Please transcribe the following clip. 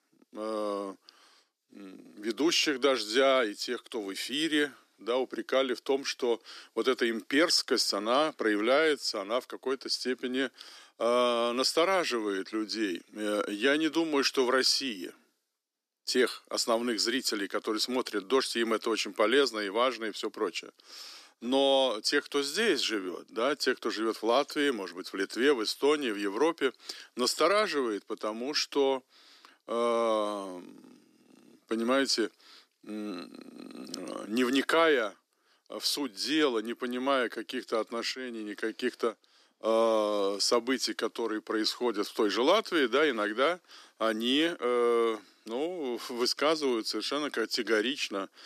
Э, ведущих дождя и тех, кто в эфире, да, упрекали в том, что вот эта имперскость она проявляется, она в какой-то степени э, настораживает людей. Я не думаю, что в России тех основных зрителей, которые смотрят дождь, им это очень полезно и важно и все прочее. Но тех, кто здесь живет, да, тех, кто живет в Латвии, может быть, в Литве, в Эстонии, в Европе, настораживает, потому что э, Понимаете, не вникая в суть дела, не понимая каких-то отношений, ни каких-то э, событий, которые происходят в той же Латвии, да, иногда они. Э, ну, высказывают совершенно категорично